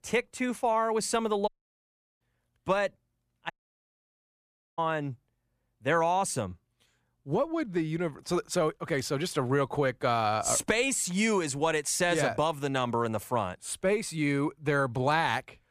tick too far, with some of the logos. But on. They're awesome. What would the universe? So, so okay, so just a real quick. Uh, space U is what it says yeah. above the number in the front. Space U, they're black,